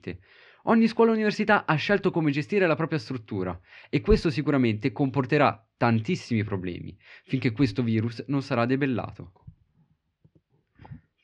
Ogni scuola o università ha scelto come gestire la propria struttura e questo sicuramente comporterà tantissimi problemi, finché questo virus non sarà debellato.